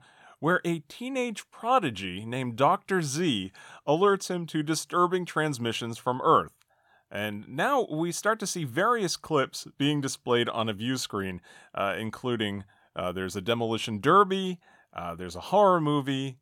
where a teenage prodigy named Dr. Z alerts him to disturbing transmissions from Earth. And now we start to see various clips being displayed on a view screen, uh, including uh, there's a Demolition Derby, uh, there's a horror movie,